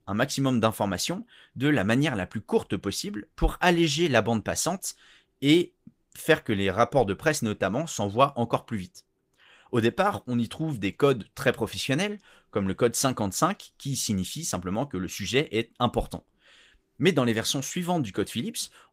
un maximum d'informations de la manière la plus courte possible pour alléger la bande passante et faire que les rapports de presse, notamment, s'envoient encore plus vite. Au départ, on y trouve des codes très professionnels, comme le code 55, qui signifie simplement que le sujet est important. Mais dans les versions suivantes du code Philips,